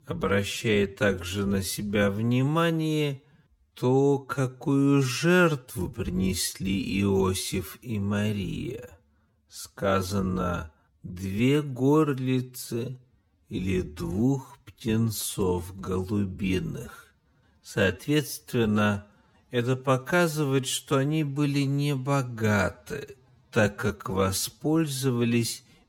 Обращая также на себя внимание, то какую жертву принесли Иосиф и Мария, сказано две горлицы или двух птенцов голубиных. Соответственно, это показывает, что они были не богаты, так как